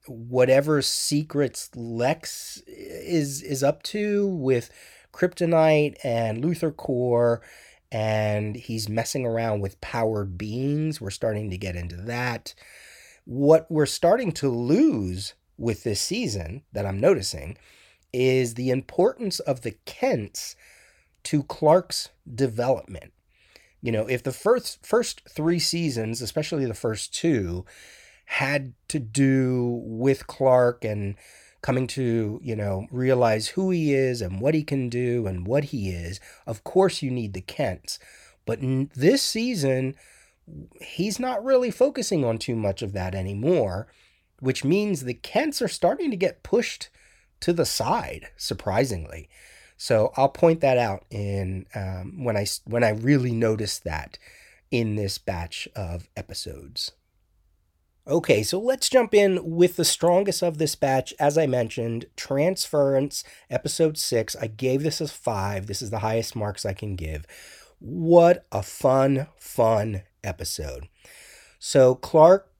whatever secrets lex is, is up to with kryptonite and Luther core, and he's messing around with powered beings. we're starting to get into that. what we're starting to lose with this season, that i'm noticing, is the importance of the kents to clark's development. You know, if the first first three seasons, especially the first two, had to do with Clark and coming to you know realize who he is and what he can do and what he is, of course you need the Kents. But in this season, he's not really focusing on too much of that anymore, which means the Kents are starting to get pushed to the side, surprisingly. So I'll point that out in um, when I when I really notice that in this batch of episodes. Okay, so let's jump in with the strongest of this batch, as I mentioned, Transference, Episode Six. I gave this a five. This is the highest marks I can give. What a fun, fun episode! So Clark